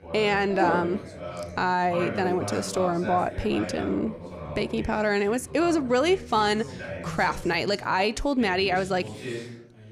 and um I then I went to the store and bought paint and baking powder and it was it was a really fun craft night. Like I told Maddie I was like,